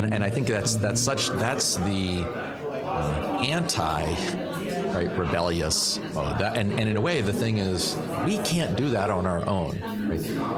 and i think that's mm-hmm. that's such that's the uh, anti right rebellious mode that, and, and in a way the thing is we can't do that on our own right